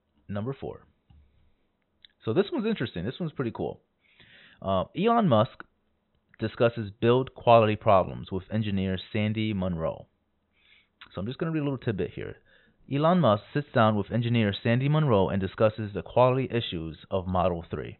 number four. So this one's interesting. This one's pretty cool. Uh, Elon Musk discusses build quality problems with engineer Sandy Munro. So I'm just gonna read a little tidbit here elon musk sits down with engineer sandy munro and discusses the quality issues of model 3